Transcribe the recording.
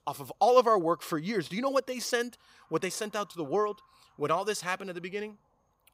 off of all of our work for years do you know what they sent what they sent out to the world when all this happened at the beginning